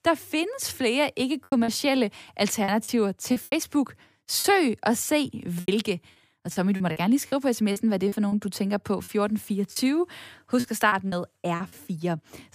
der findes flere ikke-kommercielle alternativer til Facebook, Søg og se hvilke. Og Tommy, du må da gerne lige skrive på sms'en, hvad det er for nogen, du tænker på 1424. Husk at starte med R4.